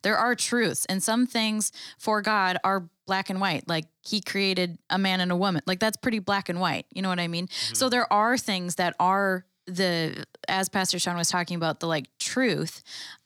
there are truths, and some things for God are. Black and white, like he created a man and a woman. Like that's pretty black and white. You know what I mean? Mm-hmm. So there are things that are the as Pastor Sean was talking about, the like truth,